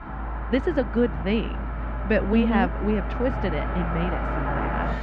this is a good thing, but we mm-hmm. have we have twisted it and made it seem bad